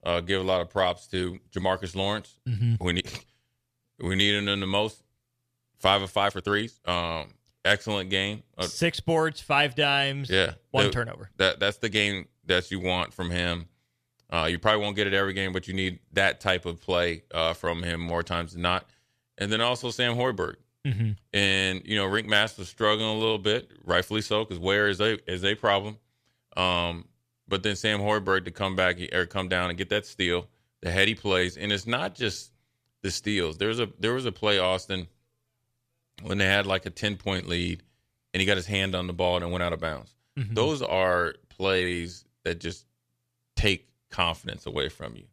uh, give a lot of props to Jamarcus Lawrence. Mm-hmm. We need we need him in the most. Five of five for threes. Um, excellent game. Six boards, five dimes. Yeah, one it, turnover. That that's the game that you want from him. Uh, you probably won't get it every game, but you need that type of play uh, from him more times than not. And then also Sam Hoiberg. Mm-hmm. And you know, Rink Mass was struggling a little bit, rightfully so, because where is a is a problem. Um, but then Sam Horberg to come back he, or come down and get that steal, the heady he plays, and it's not just the steals. There's a there was a play, Austin, when they had like a 10 point lead, and he got his hand on the ball and went out of bounds. Mm-hmm. Those are plays that just take confidence away from you.